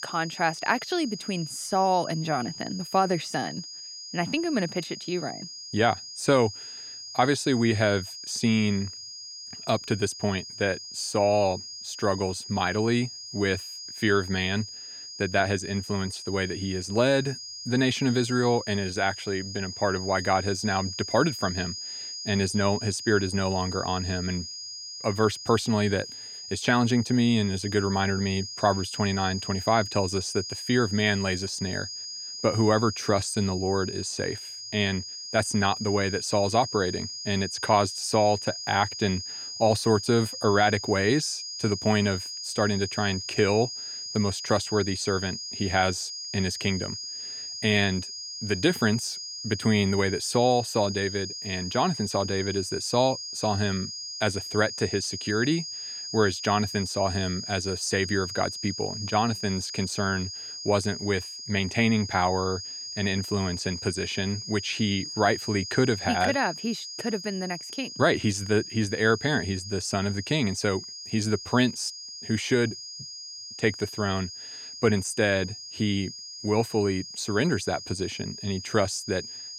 contrast actually between Saul and Jonathan, the father son. And I think I'm going to pitch it to you, Ryan. Yeah. So obviously, we have seen up to this point that Saul struggles mightily with fear of man, that that has influenced the way that he is led the nation of Israel, and it has actually been a part of why God has now departed from him and is no, his spirit is no longer on him. And a verse personally that is challenging to me and is a good reminder to me, Proverbs twenty nine twenty five tells us that the fear of man lays a snare, but whoever trusts in the Lord is safe. And that's not the way that Saul is operating. And it's caused Saul to act in all sorts of erratic ways to the point of starting to try and kill the most trustworthy servant he has in his kingdom. And the difference between the way that Saul saw David and Jonathan saw David is that Saul saw him as a threat to his security, whereas Jonathan saw him as a savior of God's people. And Jonathan's concern wasn't with maintaining power and influence and position, which he rightfully could have had. He could have. He sh- could have been the next king. Right. He's the, he's the heir apparent, he's the son of the king. And so he's the prince who should take the throne, but instead he. Willfully surrenders that position, and he trusts that